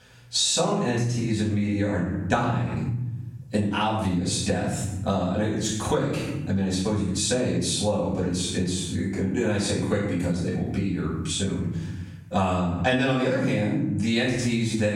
some entities in media are dying an obvious death, uh, and it's quick. I mean, I suppose you could say it's slow, but it's it's, and I say quick because they won't be here soon. Um, and then on the other hand, the entities that